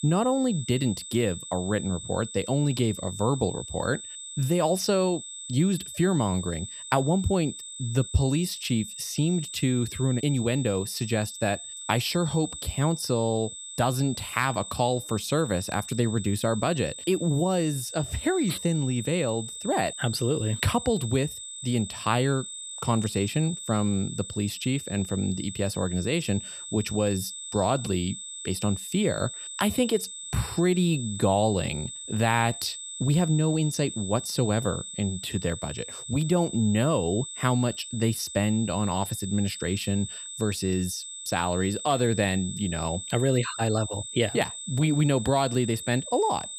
not only didn't give a written report, they only gave a verbal report, they also Used fear mongering. At one point, the police chief seemed to, through an innuendo, suggest that I sure hope council doesn't have a call for service after they reduce our budget. It was a very thinly veiled threat. Absolutely. Coupled with the entire conversation from the police chief and from the EPS organization, which was broadly based on fear, I think it's pretty galling that. We have no insight whatsoever into their budget. We don't know how much they spend on office administration versus salaries other than, you know, a really high level. Yeah. Yeah. We we know broadly they spend a lot